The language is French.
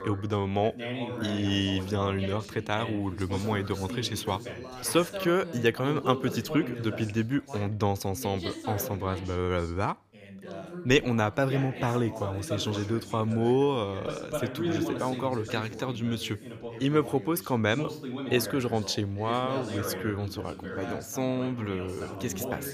et au bout d'un moment, il vient une heure très tard où le moment est de rentrer chez soi. Sauf que il y a quand même un petit truc. Depuis le début, on danse ensemble, on s'embrasse, bla bla bla. Mais on n'a pas vraiment parlé, quoi. On s'est échangé deux trois mots, euh, c'est tout. Je ne sais pas encore le caractère du monsieur. Il me propose quand même est-ce que je rentre chez moi ou est-ce que on se raccompagne ensemble Qu'est-ce qui se